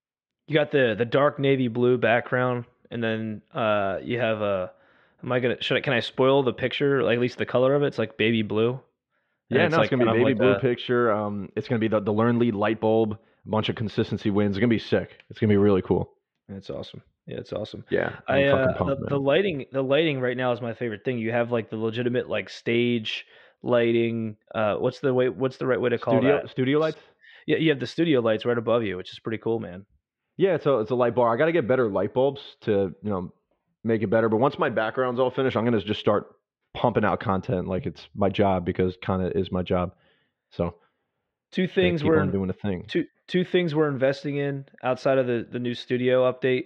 You got the, the dark navy blue background. And then uh, you have a. Am I going to. Can I spoil the picture? Like, at least the color of it. It's like baby blue. Yeah, it's going to be baby blue picture. It's going to be the, the Learn Lead light bulb. A bunch of consistency wins. It's going to be sick. It's going to be really cool. And it's awesome. Yeah, it's awesome. Yeah. I'm I, uh, pumped, the, man. The, lighting, the lighting right now is my favorite thing. You have like the legitimate like stage lighting. Uh, what's the way, what's the right way to call it? Studio, studio lights? Yeah, you have the studio lights right above you, which is pretty cool, man. Yeah, so it's, it's a light bar. I gotta get better light bulbs to you know make it better. But once my background's all finished, I'm gonna just start pumping out content like it's my job because kind of is my job. So two things I keep we're on doing a thing. Two two things we're investing in outside of the, the new studio